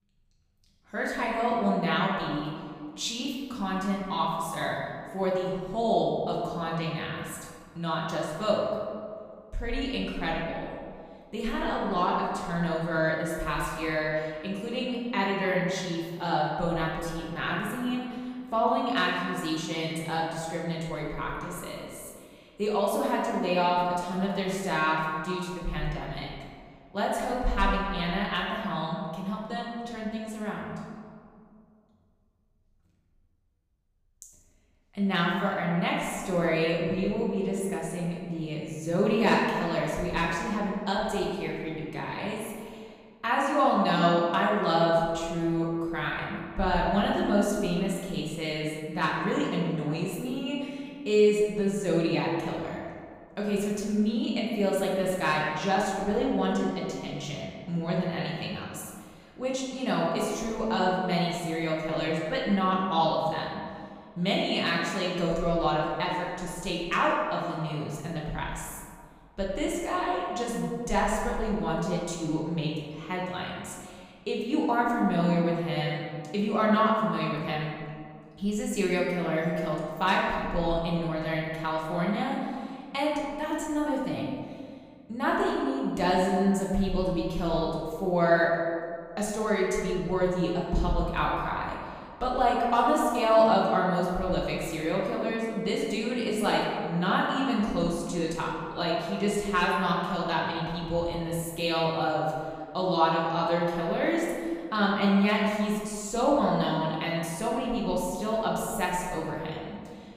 Her title will now be chief content officer for the whole of Conde Nast, not just Vogue. Pretty incredible. They had a lot of turnover this past year, including editor in chief of Bon Appetit magazine, following accusations of discriminatory practices. They also had to lay off a ton of their staff due to the pandemic. Let's hope having Anna at the helm can help them turn things around. And now, for our next story, we will be discussing the Zodiac Killer. So, we actually have an update here for you guys. As you all know, I love true crime, but one of the most famous cases that really annoys me is the Zodiac Killer. Okay, so to me, it feels like this guy just really wanted attention more than anything else, which, you know, is true of many serial killers, but not all of them. Many actually go through a lot of effort to stay out of the news and the press. But this guy just desperately wanted to make headlines. If you are familiar with him, if you are not familiar with him, he's a serial killer who killed five people in Northern California. And that's another thing. Not that you need dozens of people to be killed for. A story to be worthy of public outcry, but like on the scale of our most prolific serial killers, this dude is like not even close to the top. Like he just has not killed that many people in the scale of a lot of other killers, um, and yet he's so well known, and so many people still obsess over him,